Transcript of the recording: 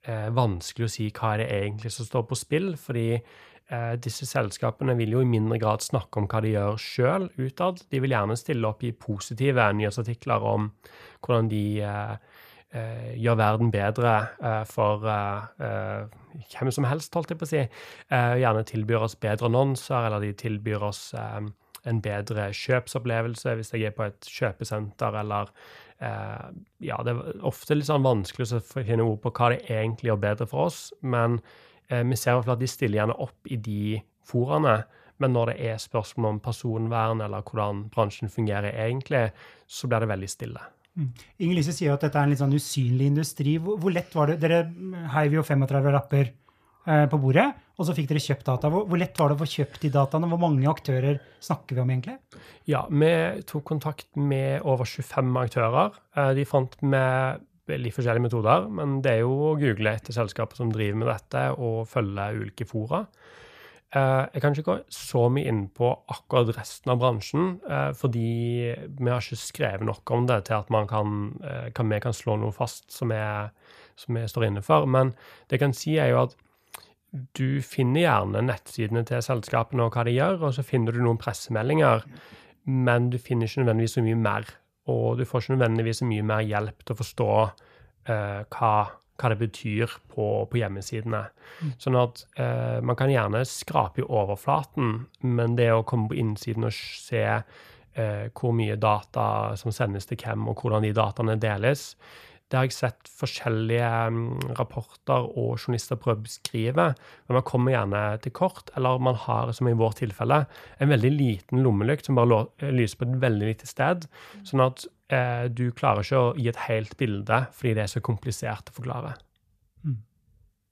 Eh, vanskelig å si hva det er egentlig som står på spill, fordi eh, disse selskapene vil jo i mindre grad snakke om hva de gjør sjøl utad. De vil gjerne stille opp i positive nyhetsartikler om hvordan de eh, eh, gjør verden bedre eh, for eh, eh, hvem som helst, holdt jeg på å si. Eh, gjerne tilbyr oss bedre annonser, eller de tilbyr oss eh, en bedre kjøpsopplevelse hvis jeg er på et kjøpesenter eller ja, Det er ofte litt sånn vanskelig å finne ord på hva det egentlig gjør bedre for oss. Men vi ser ofte at de stiller gjerne opp i de foraene. Men når det er spørsmål om personvern eller hvordan bransjen fungerer egentlig, så blir det veldig stille. Mm. Inger Lise sier jo at dette er en litt sånn usynlig industri. Hvor lett var det? Dere heiv jo 35 rapper eh, på bordet og så fikk dere kjøpt data. Hvor lett var det å få kjøpt de dataene? Hvor mange aktører snakker vi om egentlig? Ja, Vi tok kontakt med over 25 aktører. De fant meg veldig forskjellige metoder, men det er jo å google etter selskapet som driver med dette, og følge ulike fora. Jeg kan ikke gå så mye inn på akkurat resten av bransjen, fordi vi har ikke skrevet nok om det til at man kan, kan vi kan slå noe fast som vi står inne for. Men det jeg kan si, er jo at du finner gjerne nettsidene til selskapene og hva de gjør. Og så finner du noen pressemeldinger, men du finner ikke nødvendigvis så mye mer. Og du får ikke nødvendigvis så mye mer hjelp til å forstå uh, hva, hva det betyr på, på hjemmesidene. Mm. Sånn at uh, man kan gjerne skrape i overflaten, men det å komme på innsiden og se uh, hvor mye data som sendes til hvem, og hvordan de dataene deles det har jeg sett forskjellige rapporter og journalister prøve å beskrive. Men man kommer gjerne til kort. Eller man har, som i vår tilfelle, en veldig liten lommelykt som bare lyser på et veldig lite sted. Sånn at du klarer ikke å gi et helt bilde fordi det er så komplisert å forklare.